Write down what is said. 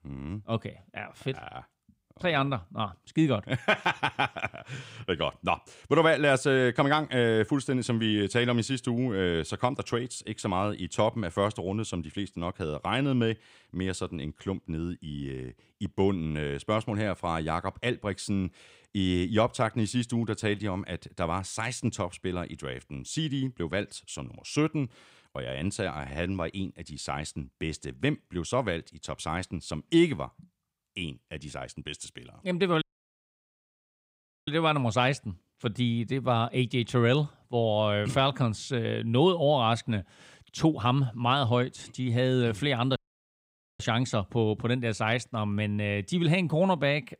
Mm. Okay, ja, fedt. Ja. Oh. Tre andre. Nå, skide godt. Det er godt. Nå. Ved du hvad, lad os komme i gang. Fuldstændig som vi talte om i sidste uge, så kom der trades ikke så meget i toppen af første runde, som de fleste nok havde regnet med. Mere sådan en klump nede i i bunden. Spørgsmål her fra Jakob Albrechtsen. I optakten i sidste uge, der talte de om, at der var 16 topspillere i draften. Så blev valgt som nummer 17, og jeg antager, at han var en af de 16 bedste. Hvem blev så valgt i top 16, som ikke var en af de 16 bedste spillere? Jamen, det var, det var nummer 16. Fordi det var A.J. Terrell, hvor Falcons øh, noget overraskende tog ham meget højt. De havde flere andre chancer på, på den der 16, men øh, de ville have en cornerback,